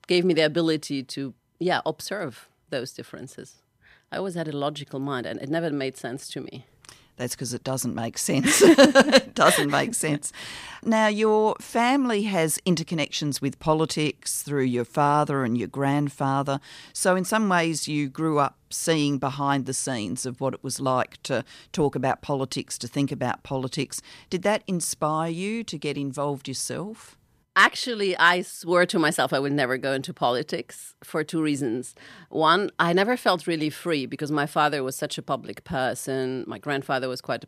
gave me the ability to yeah observe those differences i always had a logical mind and it never made sense to me that's because it doesn't make sense. it doesn't make sense. Now, your family has interconnections with politics through your father and your grandfather. So, in some ways, you grew up seeing behind the scenes of what it was like to talk about politics, to think about politics. Did that inspire you to get involved yourself? Actually, I swore to myself I would never go into politics for two reasons. One, I never felt really free because my father was such a public person. My grandfather was quite